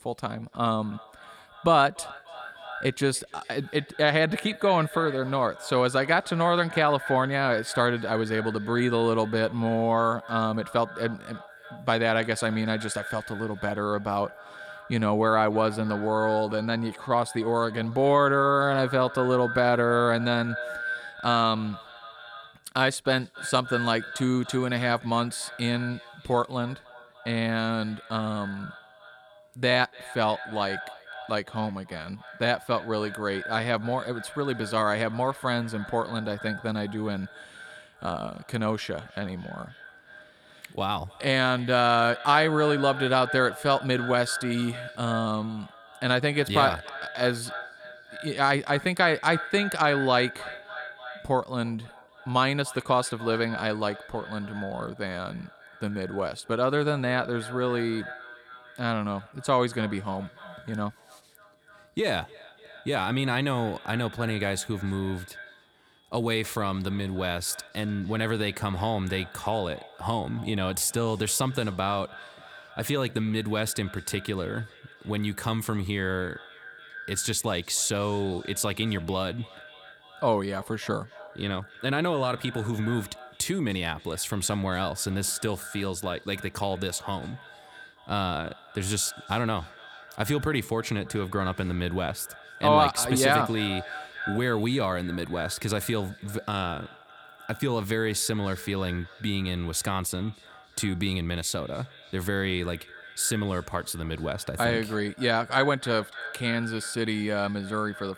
full time um but it just it, it i had to keep going further north so as i got to northern california I started i was able to breathe a little bit more um it felt and, and by that i guess i mean i just i felt a little better about you know where i was in the world and then you cross the oregon border and i felt a little better and then um, i spent something like two two and a half months in portland and um, that felt like like home again that felt really great i have more it's really bizarre i have more friends in portland i think than i do in uh, kenosha anymore Wow, and uh, I really loved it out there. It felt midwesty, um, and I think it's yeah. as I I think I I think I like Portland minus the cost of living. I like Portland more than the Midwest, but other than that, there's really I don't know. It's always going to be home, you know. Yeah, yeah. I mean, I know I know plenty of guys who've moved. Away from the Midwest, and whenever they come home, they call it home. You know, it's still there's something about. I feel like the Midwest, in particular, when you come from here, it's just like so. It's like in your blood. Oh yeah, for sure. You know, and I know a lot of people who've moved to Minneapolis from somewhere else, and this still feels like like they call this home. Uh, there's just I don't know. I feel pretty fortunate to have grown up in the Midwest and oh, like specifically. Uh, yeah. Where we are in the Midwest, because I feel, uh, I feel a very similar feeling being in Wisconsin to being in Minnesota. They're very like similar parts of the Midwest. I think. I agree. Yeah, I went to Kansas City, uh, Missouri for the